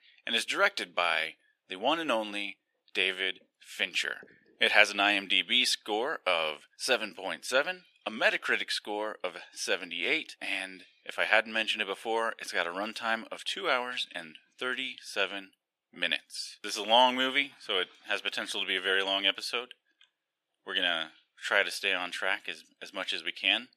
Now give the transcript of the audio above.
and is directed by the one and only David. Fincher. It has an IMDb score of 7.7, a Metacritic score of 78, and if I hadn't mentioned it before, it's got a runtime of two hours and 37 minutes. This is a long movie, so it has potential to be a very long episode. We're gonna try to stay on track as as much as we can.